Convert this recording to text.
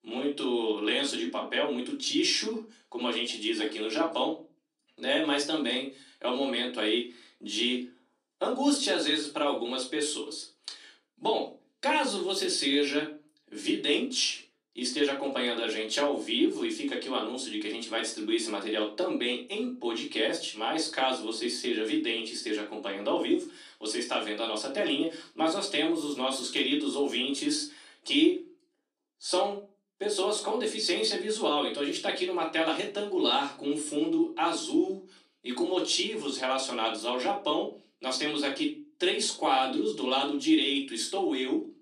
muito lenço de papel muito ticho como a gente diz aqui no Japão né mas também é o um momento aí de Angústia às vezes para algumas pessoas. Bom, caso você seja vidente e esteja acompanhando a gente ao vivo, e fica aqui o anúncio de que a gente vai distribuir esse material também em podcast, mas caso você seja vidente e esteja acompanhando ao vivo, você está vendo a nossa telinha, mas nós temos os nossos queridos ouvintes que são pessoas com deficiência visual. Então a gente está aqui numa tela retangular com um fundo azul e com motivos relacionados ao Japão. Nós temos aqui três quadros do lado direito. Estou eu.